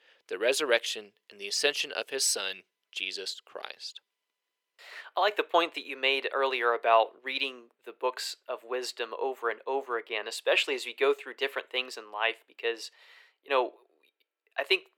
the resurrection, and the ascension of his son, Jesus Christ. I like the point that you made earlier about reading the books of wisdom over and over again, especially as we go through different things in life, because, you know, I think